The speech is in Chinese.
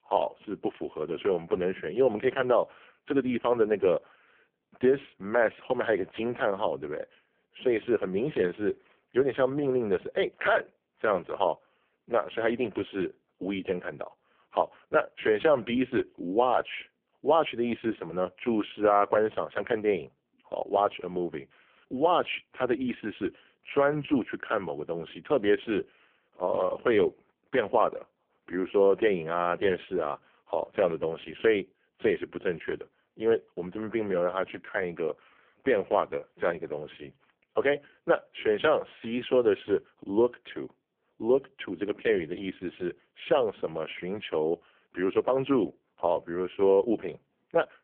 好是不符合的，所以我们不能选。因为我们可以看到这个地方的那个 this mass 后面还有一个惊叹号，对不对？所以是很明显是有点像命令的是，是、欸、哎看这样子哈。那所以它一定不是无意间看到。好，那选项 B 是 watch，watch watch 的意思是什么呢？注视啊，观赏，像看电影。好，watch a movie，watch 它的意思是专注去看某个东西，特别是。呃，会有变化的，比如说电影啊、电视啊，好这样的东西，所以这也是不正确的，因为我们这边并没有让他去看一个变化的这样一个东西。OK，那选项 C 说的是 look to，look to 这个片语的意思是向什么寻求，比如说帮助，好，比如说物品。那